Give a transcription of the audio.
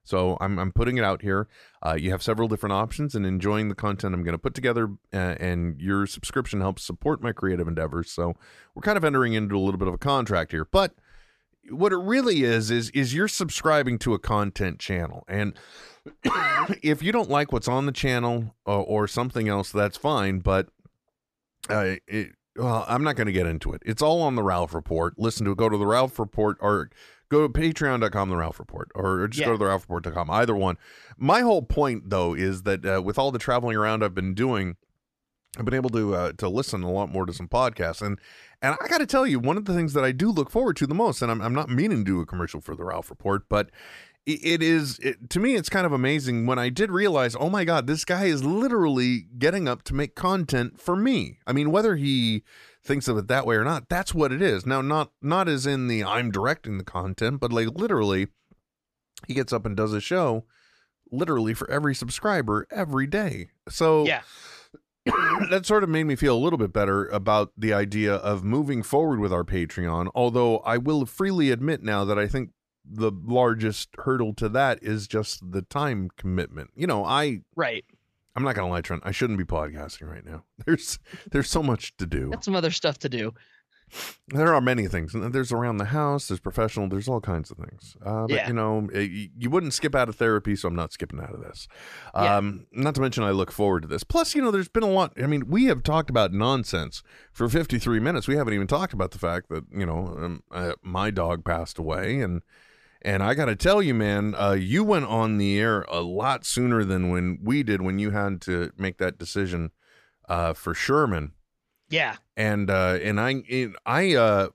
so I'm, I'm putting it out here uh, you have several different options and enjoying the content i'm going to put together uh, and your subscription helps support my creative endeavors so we're kind of entering into a little bit of a contract here but what it really is is, is you're subscribing to a content channel and if you don't like what's on the channel uh, or something else that's fine but uh, it, well, i'm not going to get into it it's all on the ralph report listen to it go to the ralph report or Go to patreon.com, The Ralph Report, or just yes. go to the TheRalphReport.com, either one. My whole point, though, is that uh, with all the traveling around I've been doing, I've been able to uh, to listen a lot more to some podcasts. And, and I got to tell you, one of the things that I do look forward to the most, and I'm, I'm not meaning to do a commercial for The Ralph Report, but it is it, to me it's kind of amazing when i did realize oh my god this guy is literally getting up to make content for me i mean whether he thinks of it that way or not that's what it is now not not as in the i'm directing the content but like literally he gets up and does a show literally for every subscriber every day so yeah that sort of made me feel a little bit better about the idea of moving forward with our patreon although i will freely admit now that i think the largest hurdle to that is just the time commitment. You know, I right. I'm not gonna lie, Trent. I shouldn't be podcasting right now. There's there's so much to do. That's some other stuff to do. There are many things, there's around the house. There's professional. There's all kinds of things. Uh, but yeah. you know, it, you wouldn't skip out of therapy, so I'm not skipping out of this. Um, yeah. Not to mention, I look forward to this. Plus, you know, there's been a lot. I mean, we have talked about nonsense for 53 minutes. We haven't even talked about the fact that you know um, uh, my dog passed away and. And I gotta tell you, man, uh, you went on the air a lot sooner than when we did. When you had to make that decision uh, for Sherman, yeah. And uh, and I I